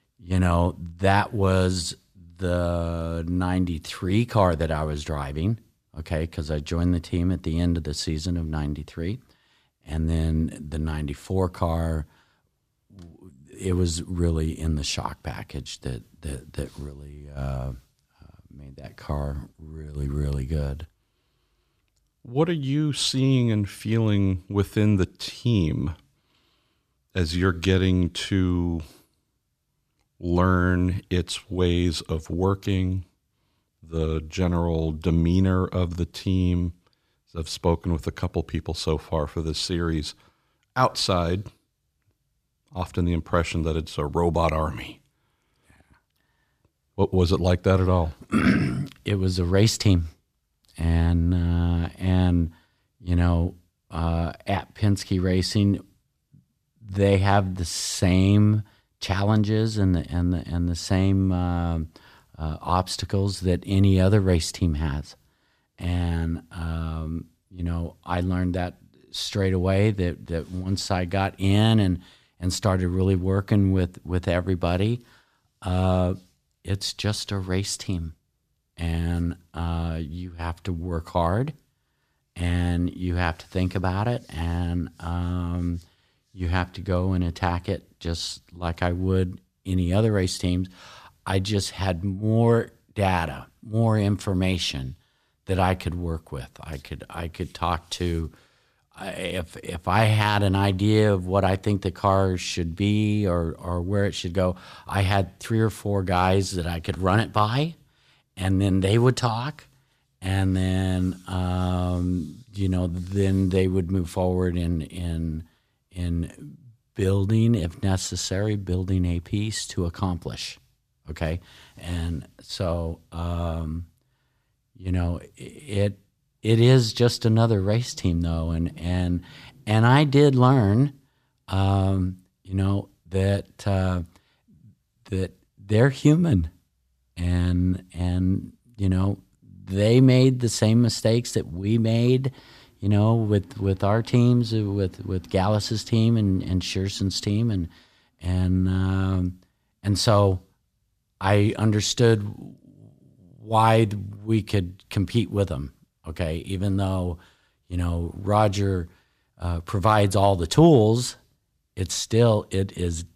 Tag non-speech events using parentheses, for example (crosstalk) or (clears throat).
you know, that was the ninety three car that I was driving. Okay, because I joined the team at the end of the season of ninety three, and then the ninety four car. W- it was really in the shock package that that, that really uh, uh, made that car really, really good. What are you seeing and feeling within the team as you're getting to learn its ways of working, the general demeanor of the team? So I've spoken with a couple people so far for this series outside. Often the impression that it's a robot army. Yeah. What was it like that at all? (clears throat) it was a race team, and uh, and you know uh, at Penske Racing, they have the same challenges and the and the, and the same uh, uh, obstacles that any other race team has, and um, you know I learned that straight away that that once I got in and. And started really working with, with everybody. Uh, it's just a race team, and uh, you have to work hard and you have to think about it and um, you have to go and attack it just like I would any other race teams. I just had more data, more information that I could work with. I could I could talk to. I, if if I had an idea of what I think the car should be or or where it should go, I had three or four guys that I could run it by, and then they would talk, and then um, you know then they would move forward in in in building, if necessary, building a piece to accomplish. Okay, and so um, you know it. It is just another race team, though. And, and, and I did learn, um, you know, that, uh, that they're human and, and, you know, they made the same mistakes that we made, you know, with, with our teams, with, with Gallus' team and, and Shearson's team. And, and, um, and so I understood why we could compete with them. Okay, even though, you know, Roger uh, provides all the tools, it's still it is